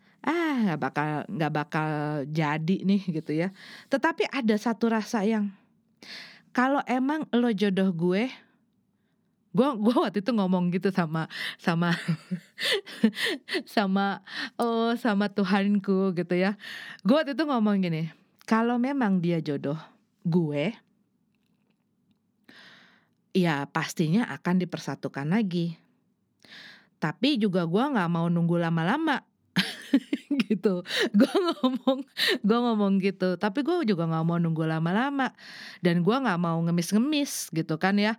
ah nggak bakal nggak bakal jadi nih gitu ya tetapi ada satu rasa yang kalau emang lo jodoh gue gue gue waktu itu ngomong gitu sama sama sama oh sama Tuhanku gitu ya gue waktu itu ngomong gini kalau memang dia jodoh gue ya pastinya akan dipersatukan lagi. Tapi juga gue gak mau nunggu lama-lama. gitu. Gue ngomong gua ngomong gitu. Tapi gue juga gak mau nunggu lama-lama. Dan gue gak mau ngemis-ngemis gitu kan ya. Eh